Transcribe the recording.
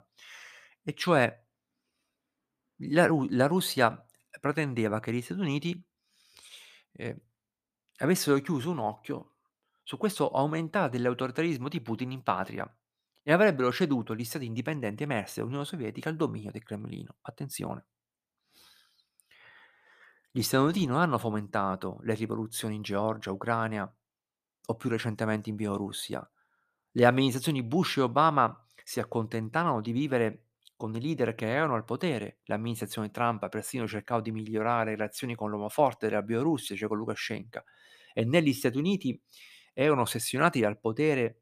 e cioè la, la Russia pretendeva che gli Stati Uniti eh, avessero chiuso un occhio su questo aumentato dell'autoritarismo di Putin in patria e avrebbero ceduto gli stati indipendenti emersi dall'Unione Sovietica al dominio del Cremlino. Attenzione gli Stati Uniti non hanno fomentato le rivoluzioni in Georgia, Ucrania o più recentemente in Bielorussia. Le amministrazioni Bush e Obama si accontentavano di vivere con i leader che erano al potere. L'amministrazione Trump ha persino cercato di migliorare le relazioni con l'uomo forte della Bielorussia, cioè con Lukashenko. E negli Stati Uniti erano ossessionati dal potere